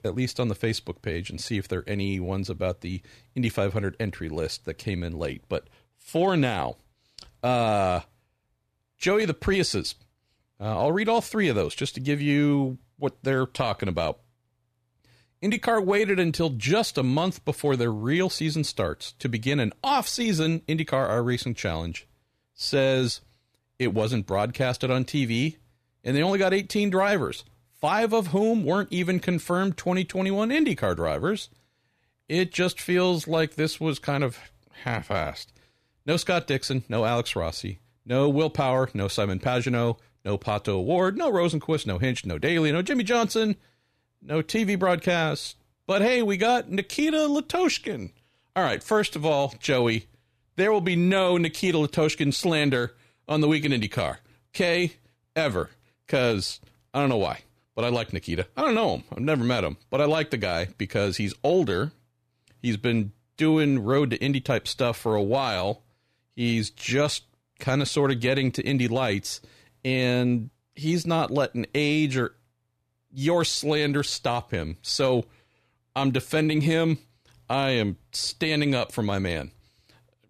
at least on the Facebook page and see if there are any ones about the Indy 500 entry list that came in late. But for now, uh, Joey the Priuses, uh, I'll read all three of those just to give you what they're talking about. IndyCar waited until just a month before their real season starts to begin an off-season IndyCar our racing challenge. Says it wasn't broadcasted on TV. And they only got eighteen drivers, five of whom weren't even confirmed twenty twenty one IndyCar drivers. It just feels like this was kind of half assed. No Scott Dixon, no Alex Rossi, no Will Power, no Simon Pagino, no Pato Award, no Rosenquist, no Hinch, no Daly, no Jimmy Johnson, no TV broadcast. But hey, we got Nikita Latoshkin. All right, first of all, Joey, there will be no Nikita Latoshkin slander on the weekend. In IndyCar, okay, ever. Because I don't know why, but I like Nikita. I don't know him. I've never met him. But I like the guy because he's older. He's been doing road to indie type stuff for a while. He's just kind of sort of getting to indie lights. And he's not letting age or your slander stop him. So I'm defending him. I am standing up for my man.